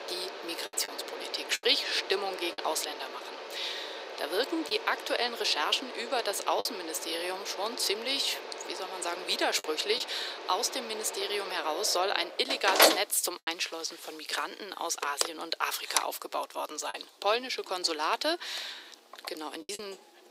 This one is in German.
die Migrationspolitik, sprich Stimmung gegen Ausländer machen. Da wirken die aktuellen Recherchen über das Außenministerium schon ziemlich, wie soll man sagen, widersprüchlich. Aus dem Ministerium heraus soll ein illegales Netz zum Einschleusen von Migranten aus Asien und Afrika aufgebaut worden sein. Polnische Konsulate, genau in diesen